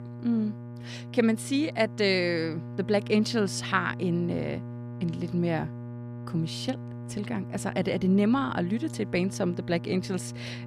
Kan mm. man sige, at uh, The Black Angels har en en lidt mere kommersiel tilgang? Altså, er det, er det nemmere at lytte til et band som The Black Angels